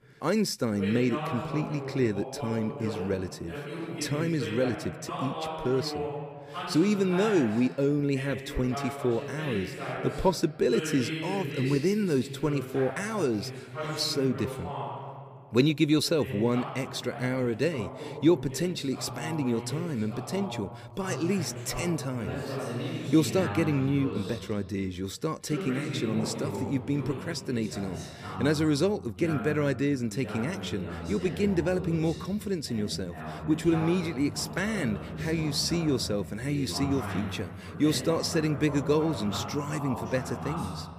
Einstein made it completely clear that time is relative. Time is relative to each person. So even though we only have 24 hours, the possibilities of and within those 24 hours are so different. When you give yourself one extra hour a day, you're potentially expanding your time and potential by at least 10 times. You'll start getting new and better ideas. You'll start taking action on the stuff that you've been procrastinating on. And as a result of getting better ideas and taking action, you'll begin developing more confidence in yourself, which will immediately expand how you see yourself and how you see your future. You'll start setting bigger goals and striving for better things.